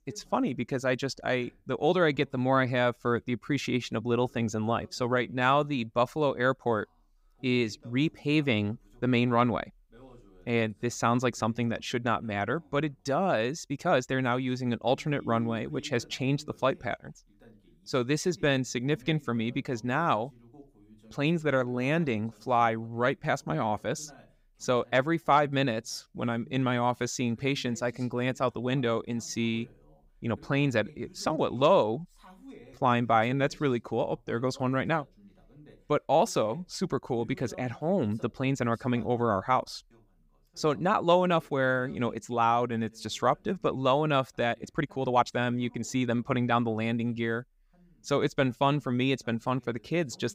it's funny because I just I the older I get the more I have for the appreciation of little things in life. So right now the Buffalo Airport is repaving the main runway. And this sounds like something that should not matter, but it does because they're now using an alternate runway which has changed the flight patterns so this has been significant for me because now planes that are landing fly right past my office so every five minutes when i'm in my office seeing patients i can glance out the window and see you know planes at somewhat low flying by and that's really cool oh there goes one right now but also super cool because at home the planes that are coming over our house so not low enough where you know it's loud and it's disruptive but low enough that it's pretty cool to watch them you can see them putting down the landing gear so it's been fun for me it's been fun for the kids